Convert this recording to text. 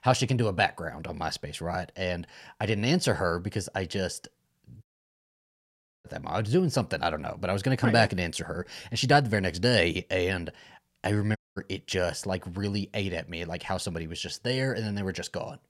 how she can do a background on MySpace, right? And I didn't answer her because I just her at that moment. I was doing something. I don't know. But I was going to come right. back and answer her. And she died the very next day. And I remember it just like really ate at me like how somebody was just there and then they were just gone,